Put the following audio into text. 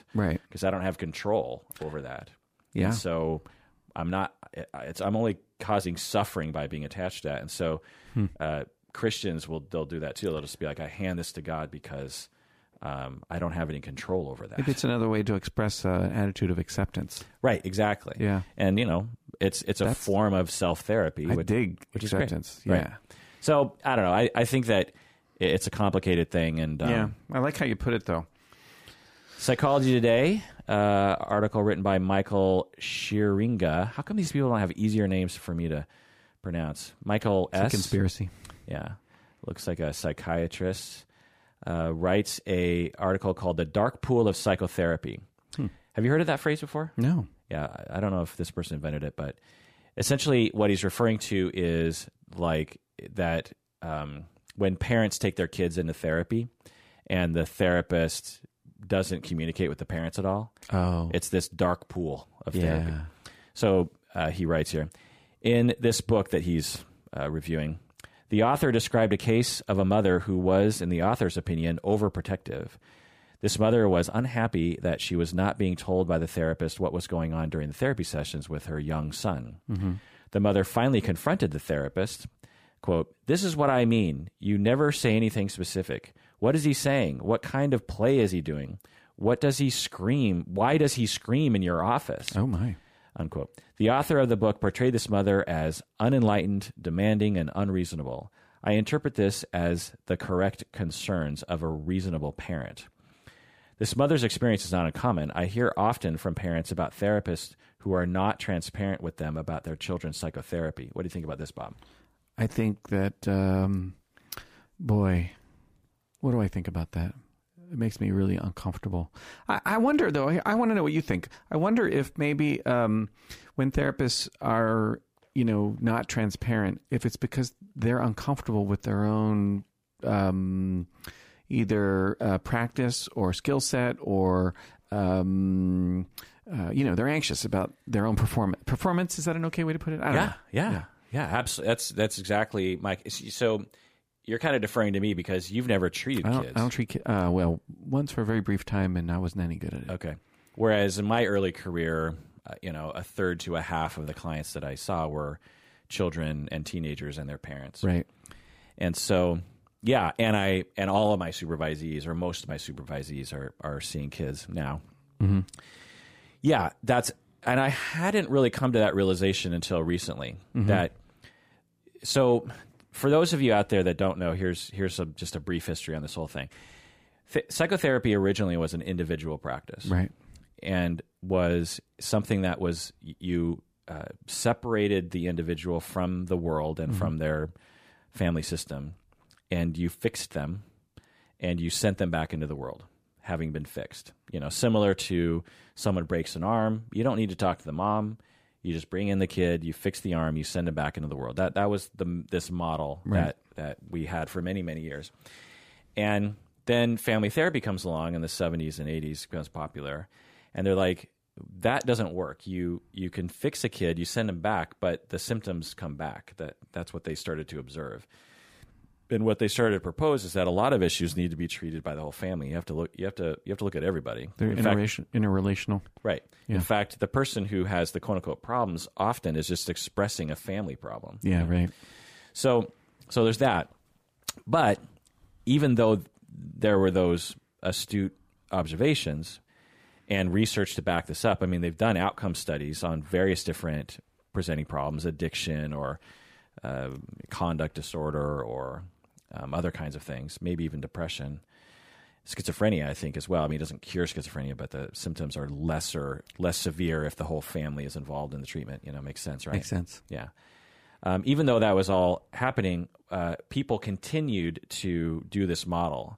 Right. Cause I don't have control over that. Yeah. And so I'm not, it's, I'm only causing suffering by being attached to that. And so, hmm. uh, Christians will they'll do that too? They'll just be like, I hand this to God because um, I don't have any control over that. Maybe it's another way to express an attitude of acceptance, right? Exactly. Yeah. And you know, it's, it's a form of self therapy. I dig which acceptance. Is yeah. Right? So I don't know. I, I think that it's a complicated thing. And um, yeah, I like how you put it though. Psychology Today uh, article written by Michael Shiringa. How come these people don't have easier names for me to pronounce? Michael it's S. A conspiracy. Yeah, looks like a psychiatrist uh, writes a article called "The Dark Pool of Psychotherapy." Hmm. Have you heard of that phrase before? No. Yeah, I don't know if this person invented it, but essentially, what he's referring to is like that um, when parents take their kids into therapy, and the therapist doesn't communicate with the parents at all. Oh, it's this dark pool of yeah. therapy. So uh, he writes here in this book that he's uh, reviewing. The author described a case of a mother who was, in the author's opinion, overprotective. This mother was unhappy that she was not being told by the therapist what was going on during the therapy sessions with her young son. Mm-hmm. The mother finally confronted the therapist. Quote, this is what I mean. You never say anything specific. What is he saying? What kind of play is he doing? What does he scream? Why does he scream in your office? Oh, my. Unquote. The author of the book portrayed this mother as unenlightened, demanding, and unreasonable. I interpret this as the correct concerns of a reasonable parent. This mother's experience is not uncommon. I hear often from parents about therapists who are not transparent with them about their children's psychotherapy. What do you think about this, Bob? I think that, um, boy, what do I think about that? It makes me really uncomfortable. I, I wonder, though, I, I want to know what you think. I wonder if maybe um, when therapists are, you know, not transparent, if it's because they're uncomfortable with their own um, either uh, practice or skill set or, um, uh, you know, they're anxious about their own performance. Performance, is that an okay way to put it? I don't yeah, know. yeah, yeah, yeah, absolutely. That's, that's exactly my... So you're kind of deferring to me because you've never treated I kids i don't treat kids uh, well once for a very brief time and i wasn't any good at it okay whereas in my early career uh, you know a third to a half of the clients that i saw were children and teenagers and their parents right and so yeah and i and all of my supervisees or most of my supervisees are are seeing kids now mm-hmm. yeah that's and i hadn't really come to that realization until recently mm-hmm. that so for those of you out there that don't know, here's, here's a, just a brief history on this whole thing. Th- psychotherapy originally was an individual practice right and was something that was you uh, separated the individual from the world and mm. from their family system and you fixed them and you sent them back into the world, having been fixed. you know similar to someone breaks an arm, you don't need to talk to the mom you just bring in the kid you fix the arm you send him back into the world that that was the, this model right. that, that we had for many many years and then family therapy comes along in the 70s and 80s becomes popular and they're like that doesn't work you you can fix a kid you send him back but the symptoms come back that that's what they started to observe and what they started to propose is that a lot of issues need to be treated by the whole family. You have to look, you have to, you have to look at everybody. They're In inter- fact, interrelational. Right. Yeah. In fact, the person who has the quote-unquote problems often is just expressing a family problem. Yeah, right. So, so there's that. But even though there were those astute observations and research to back this up, I mean, they've done outcome studies on various different presenting problems, addiction or uh, conduct disorder or— um, other kinds of things, maybe even depression, schizophrenia. I think as well. I mean, it doesn't cure schizophrenia, but the symptoms are lesser, less severe if the whole family is involved in the treatment. You know, makes sense, right? Makes sense. Yeah. Um, even though that was all happening, uh, people continued to do this model